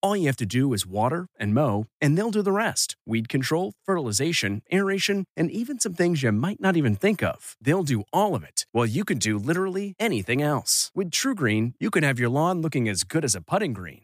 All you have to do is water and mow, and they'll do the rest: weed control, fertilization, aeration, and even some things you might not even think of. They'll do all of it, while well, you can do literally anything else. With True Green, you can have your lawn looking as good as a putting green.